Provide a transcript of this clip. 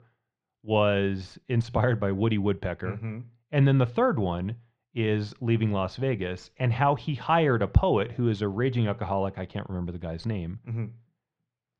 was inspired by Woody Woodpecker. Mm-hmm. And then the third one is leaving Las Vegas and how he hired a poet who is a raging alcoholic. I can't remember the guy's name